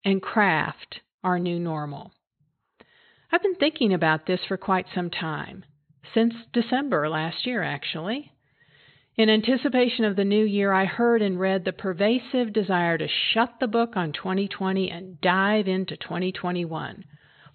and craft our new normal. I've been thinking about this for quite some time, since December last year, actually. In anticipation of the new year, I heard and read the pervasive desire to shut the book on 2020 and dive into 2021.